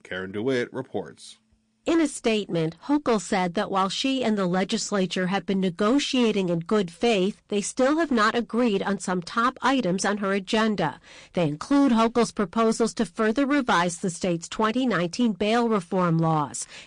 Karen DeWitt reports. In a statement, Hochul said that while she and the legislature have been negotiating in good faith, they still have not agreed on some top items on her agenda. They include Hochul's proposals to further revise the state's 2019 bail reform laws